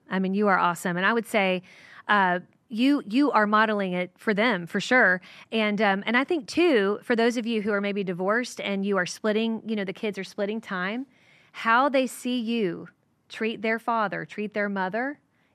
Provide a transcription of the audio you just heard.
I mean, you are awesome. And I would say, uh, you, you are modeling it for them for sure. And, um, and I think too, for those of you who are maybe divorced and you are splitting, you know, the kids are splitting time, how they see you treat their father, treat their mother